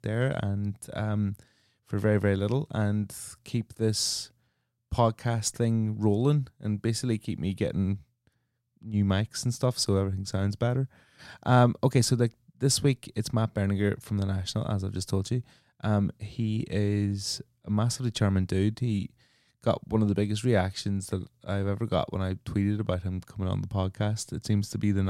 there and um for very, very little and keep this podcast thing rolling and basically keep me getting new mics and stuff so everything sounds better um okay so like this week it's matt berniger from the national as i've just told you um he is a massively charming dude he got one of the biggest reactions that i've ever got when i tweeted about him coming on the podcast it seems to be the